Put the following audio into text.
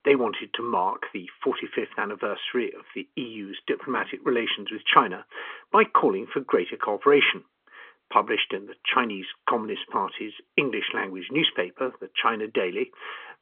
They wanted to mark the 45th anniversary of the EU's diplomatic relations with China by calling for greater cooperation published in the Chinese Communist Party's English language newspaper the China Daily